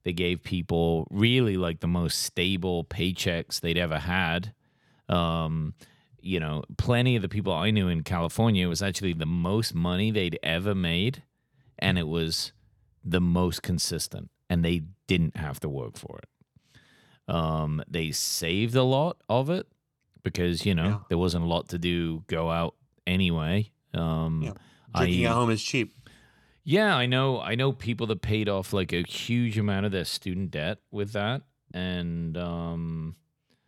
they gave people really like the most stable paychecks they'd ever had. Um, you know, plenty of the people I knew in California it was actually the most money they'd ever made, and it was the most consistent, and they didn't have to work for it. Um, they saved a lot of it. Because you know yeah. there wasn't a lot to do, go out anyway. taking um, yeah. a home is cheap. Yeah, I know. I know people that paid off like a huge amount of their student debt with that, and um,